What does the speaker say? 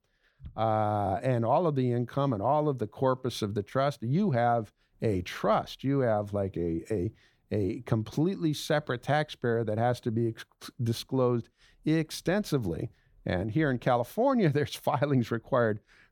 Uh, and all of the income and all of the corpus of the trust, you have. A trust. You have like a, a, a completely separate taxpayer that has to be ex- disclosed extensively. And here in California, there's filings required